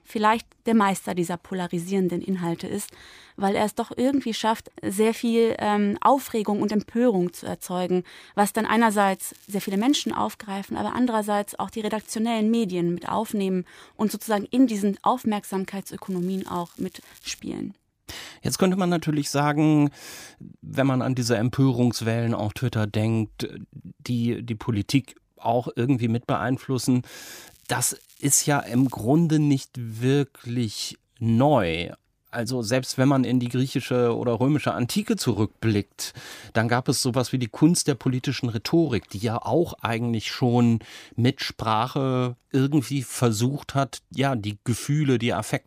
vielleicht der Meister dieser polarisierenden Inhalte ist, weil er es doch irgendwie schafft, sehr viel ähm, Aufregung und Empörung zu erzeugen, was dann einerseits sehr viele Menschen aufgreifen, aber andererseits auch die redaktionellen Medien mit aufnehmen und sozusagen in diesen Aufmerksamkeitsökonomien auch mitspielen. Jetzt könnte man natürlich sagen, wenn man an diese Empörungswellen auf Twitter denkt, die die Politik auch irgendwie mit beeinflussen, dass ist ja im Grunde nicht wirklich neu. Also selbst wenn man in die griechische oder römische Antike zurückblickt, dann gab es sowas wie die Kunst der politischen Rhetorik, die ja auch eigentlich schon mit Sprache irgendwie versucht hat, ja die Gefühle, die